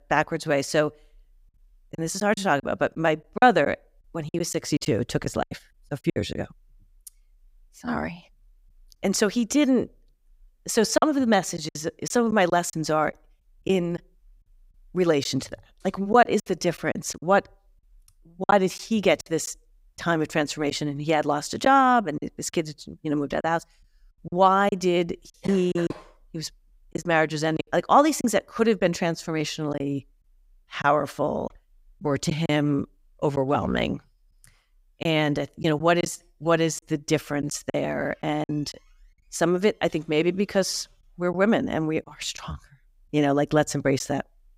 backwards way, so, and this is hard to talk about, but my brother, when he was sixty two, took his life a few years ago. Sorry. And so he didn't so some of the messages some of my lessons are in relation to that. Like what is the difference? What why did he get to this time of transformation and he had lost a job and his kids, you know, moved out of the house? Why did he, he was, his marriage was ending? Like all these things that could have been transformationally powerful were to him overwhelming and you know what is what is the difference there and some of it i think maybe because we're women and we are stronger you know like let's embrace that